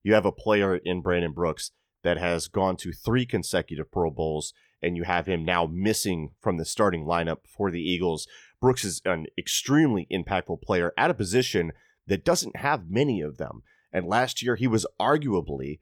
you have a player in Brandon Brooks that has gone to three consecutive Pro Bowls. And you have him now missing from the starting lineup for the Eagles. Brooks is an extremely impactful player at a position that doesn't have many of them. And last year, he was arguably